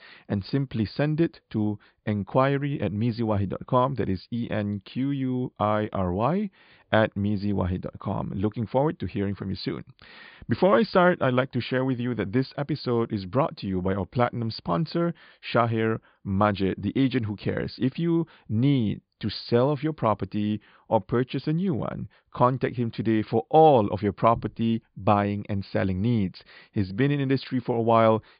and simply send it to at enquiry at miziwahi.com. That is E N Q U I R Y at miziwahi.com. Looking forward to hearing from you soon. Before I start, I'd like to share with you that this episode is brought to you by our platinum sponsor, Shahir Majid, the agent who cares. If you need to sell off your property or purchase a new one contact him today for all of your property buying and selling needs he's been in industry for a while